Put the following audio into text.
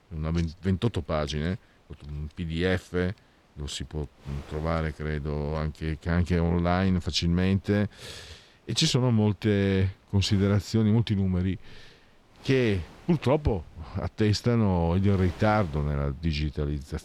una, 28 pagine, un PDF. Lo si può trovare, credo, anche, anche online facilmente. E ci sono molte considerazioni, molti numeri che purtroppo attestano il ritardo nella